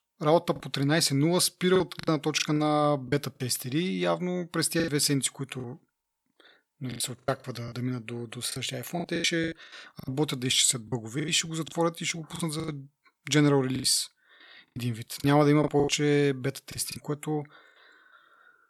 работа по 13.0 спира от гледна точка на бета тестери явно през тези две седмици, които нали, се очаква да, да минат до, до, следващия iPhone, те ще работят да изчислят бъгове и ще го затворят и ще го пуснат за General Release. Един вид. Няма да има повече бета тестинг, което